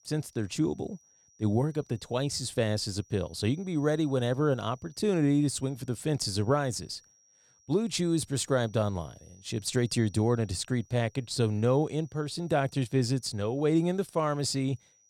since they're chewable, they work up to twice as fast as a pill. So you can be ready whenever an opportunity to swing for the fences arises. Blue Chew is prescribed online and shipped straight to your door in a discreet package, so no in person doctor's visits, no waiting in the pharmacy,